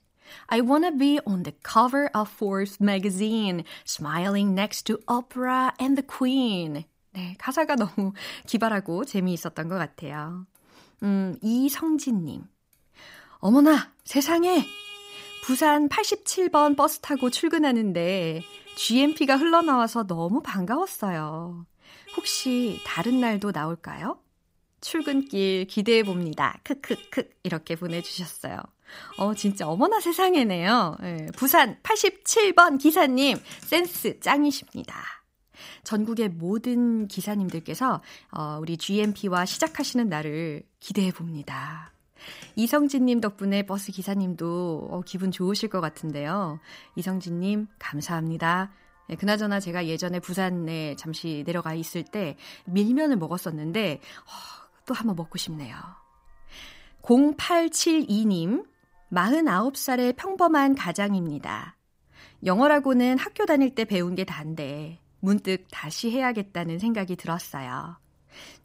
I wanna be on the cover of Forbes magazine Smiling next to Oprah and the Queen 네, 가사가 너무 기발하고 재미있었던 것 같아요. 음, 이성진님 어머나, 세상에! 부산 87번 버스 타고 출근하는데 GMP가 흘러 나와서 너무 반가웠어요. 혹시 다른 날도 나올까요? 출근길 기대해 봅니다. 크크크 이렇게 보내주셨어요. 어 진짜 어머나 세상에네요. 부산 87번 기사님 센스 짱이십니다. 전국의 모든 기사님들께서 어 우리 GMP와 시작하시는 날을 기대해 봅니다. 이성진님 덕분에 버스 기사님도 어, 기분 좋으실 것 같은데요. 이성진님, 감사합니다. 네, 그나저나 제가 예전에 부산에 잠시 내려가 있을 때 밀면을 먹었었는데, 어, 또 한번 먹고 싶네요. 0872님, 49살의 평범한 가장입니다. 영어라고는 학교 다닐 때 배운 게 단데, 문득 다시 해야겠다는 생각이 들었어요.